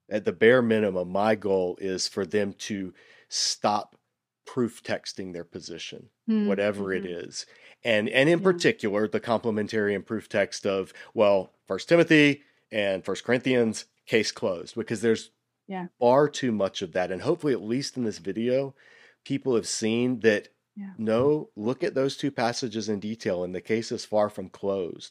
at the bare minimum my goal is for them to stop proof texting their position mm-hmm. whatever mm-hmm. it is and and in mm-hmm. particular the complimentary and proof text of well first timothy and first corinthians case closed because there's yeah. far too much of that and hopefully at least in this video people have seen that yeah. no look at those two passages in detail and the case is far from